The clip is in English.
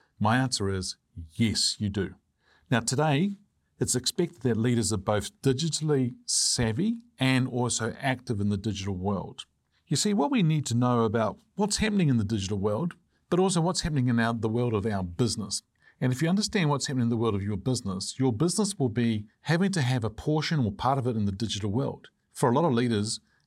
My answer is, yes, you do. Now, today, it's expected that leaders are both digitally savvy and also active in the digital world. You see, what we need to know about what's happening in the digital world, but also what's happening in our, the world of our business. And if you understand what's happening in the world of your business, your business will be having to have a portion or part of it in the digital world. For a lot of leaders,